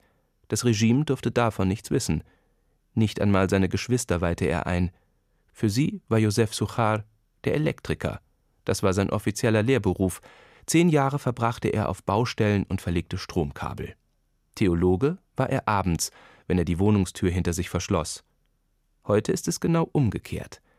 Das Regime durfte davon nichts wissen. Nicht einmal seine Geschwister weihte er ein. Für sie war Josef Suchar der Elektriker. Das war sein offizieller Lehrberuf. Zehn Jahre verbrachte er auf Baustellen und verlegte Stromkabel. Theologe war er abends, wenn er die Wohnungstür hinter sich verschloss. Heute ist es genau umgekehrt.